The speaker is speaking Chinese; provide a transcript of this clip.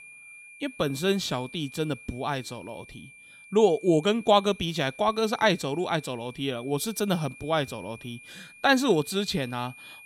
因为本身小弟真的不爱走楼梯。如果我跟瓜哥比起来，瓜哥是爱走路、爱走楼梯的，我是真的很不爱走楼梯。但是我之前啊